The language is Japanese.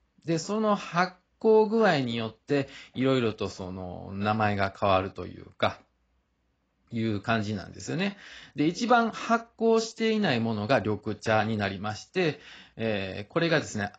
でその発酵具合によっていろいろとその名前が変わるというかいう感じなんですよねで一番発酵していないものが緑茶になりましてえこれがですね